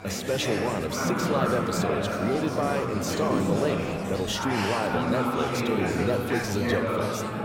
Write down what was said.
a special run of six live episodes created by and starring Mulaney that'll stream live on Netflix during the Netflix is a joke fest.